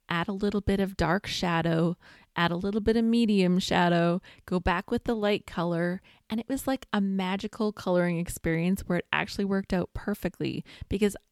add a little bit of dark shadow. Add a little bit of medium shadow, go back with the light color, and it was like a magical coloring experience where it actually worked out perfectly because